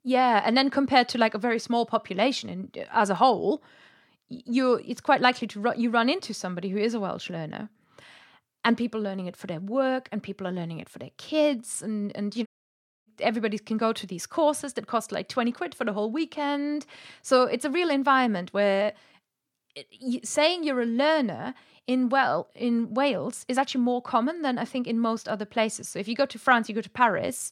Yeah, and then compared to like a very small population in as a whole, you it's quite likely to ru- you run into somebody who is a Welsh learner. And people learning it for their work and people are learning it for their kids and and you know everybody can go to these courses that cost like 20 quid for the whole weekend. So it's a real environment where saying you're a learner in well in Wales is actually more common than I think in most other places, so if you go to France, you go to Paris,